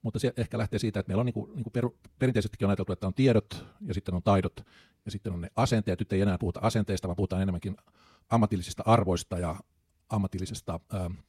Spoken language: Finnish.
Mutta se ehkä lähtee siitä, että meillä on niin kuin, niin kuin per, perinteisestikin on ajateltu, että on tiedot ja sitten on taidot. Ja sitten on ne asenteet. Nyt ei enää puhuta asenteesta vaan puhutaan enemmänkin ammatillisista arvoista ja ammatillisesta ö,